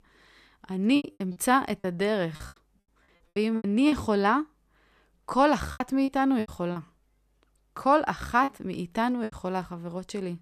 אני אמצא את הדרך. ואם אני יכולה... כל אחת מאיתנו יכולה. כל אחת מאיתנו יכולה, החברות שלי.